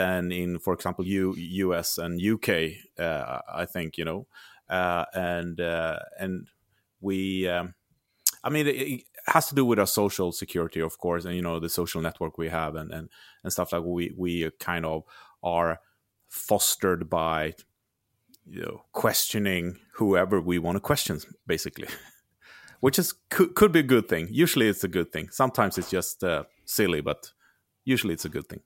in for example U, US and UK uh, I think you know uh, and uh, and we um, I mean it, has to do with our social security of course and you know the social network we have and, and and stuff like we we kind of are fostered by you know questioning whoever we want to question basically which is could, could be a good thing usually it's a good thing sometimes it's just uh, silly but usually it's a good thing